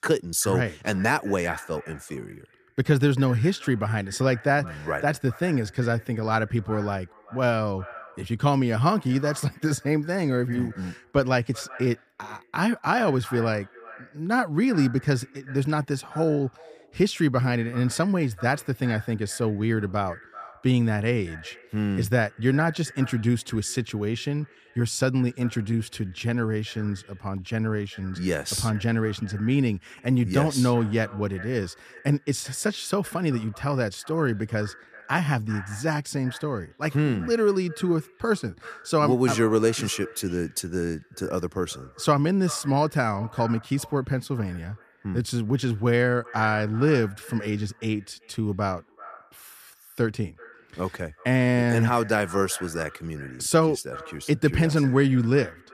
couldn't so right. and that way i felt inferior because there's no history behind it so like that right. that's the thing is because i think a lot of people are like well if you call me a hunky that's like the same thing or if you mm-hmm. but like it's it i i always feel like not really because it, there's not this whole history behind it and in some ways that's the thing i think is so weird about being that age hmm. is that you're not just introduced to a situation you're suddenly introduced to generations upon generations yes. upon generations of meaning and you yes. don't know yet what it is and it's such so funny that you tell that story because I have the exact same story like hmm. literally to a th- person so I'm, what was I'm, your I, relationship to the to the to the other person so i'm in this small town called McKeesport Pennsylvania hmm. which is which is where i lived from ages 8 to about 13 Okay, and, and how diverse was that community? So curious, it depends on outside. where you lived.